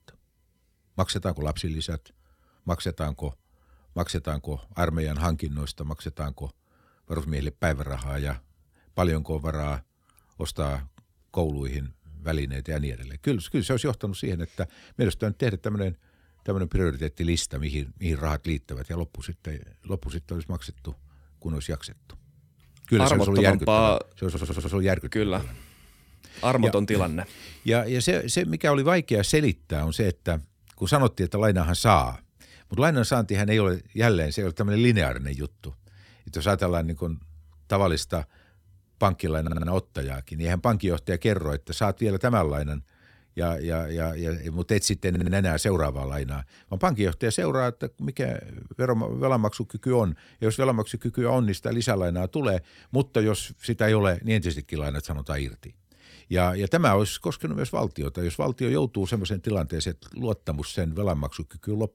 Maksetaanko lapsilisät, maksetaanko, maksetaanko armeijan hankinnoista, maksetaanko varusmiehille päivärahaa ja paljonko on varaa ostaa kouluihin välineitä ja niin edelleen. Kyllä, kyllä se olisi johtanut siihen, että meidän olisi tehdä tämmöinen tämmöinen prioriteettilista, mihin, mihin rahat liittävät, ja loppu sitten, sitten olisi maksettu, kun olisi jaksettu. Kyllä, se olisi, ollut kyllä. se olisi ollut järkyttävää. kyllä. Armoton ja, tilanne. Ja, ja se, se, mikä oli vaikea selittää, on se, että kun sanottiin, että lainahan saa, mutta lainan saantihan ei ole jälleen, se ei ole tämmöinen lineaarinen juttu. Että jos ajatellaan niin tavallista pankkilaina ottajaakin, niin hän pankkijohtaja kerroi, että saat vielä tämän lainan, ja, ja, ja, ja, mutta et sitten enää seuraavaa lainaa. Vaan pankinjohtaja seuraa, että mikä vero- velanmaksukyky on. Ja jos velamaksukykyä on, niin sitä lisälainaa tulee, mutta jos sitä ei ole, niin entisestikin lainat sanotaan irti. Ja, ja, tämä olisi koskenut myös valtiota. Jos valtio joutuu sellaiseen tilanteeseen, että luottamus sen velanmaksukykyyn